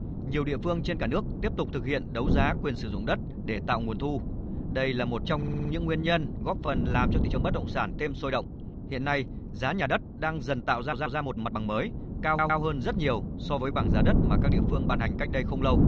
nhiều địa phương trên cả nước tiếp tục thực hiện đấu giá quyền sử dụng đất để tạo nguồn thu. Đây là một trong những nguyên nhân góp phần làm cho thị trường bất động sản thêm sôi động. Hiện nay, giá nhà đất đang dần tạo ra một mặt bằng mới, cao hơn rất nhiều so với bảng giá đất mà các địa phương ban hành cách đây không lâu.